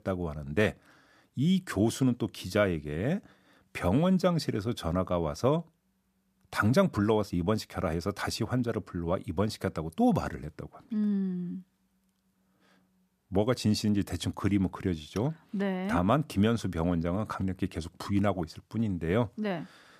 하는데 이 교수는 또 기자에게 병원장실에서 전화가 와서 당장 불러와서 입원시켜라 해서 다시 환자를 불러와 입원시켰다고 또 말을 했다고 합니다. 음. 뭐가 진실인지 대충 그림은 그려지죠. 네. 다만 김현수 병원장은 강력히 계속 부인하고 있을 뿐인데요. 네.